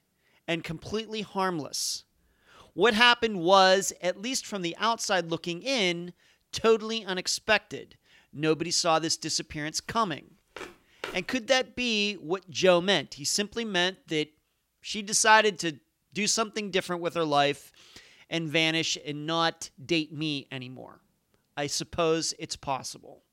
and completely harmless. What happened was, at least from the outside looking in, totally unexpected. Nobody saw this disappearance coming. And could that be what Joe meant? He simply meant that she decided to do something different with her life and vanish and not date me anymore. I suppose it's possible.